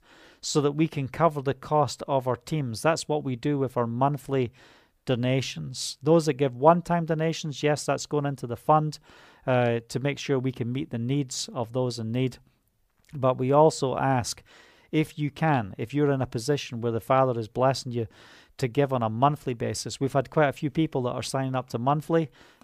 so that we can cover the cost of our teams. That's what we do with our monthly donations. Those that give one time donations, yes, that's going into the fund uh, to make sure we can meet the needs of those in need. But we also ask if you can, if you're in a position where the Father is blessing you. To give on a monthly basis we've had quite a few people that are signing up to monthly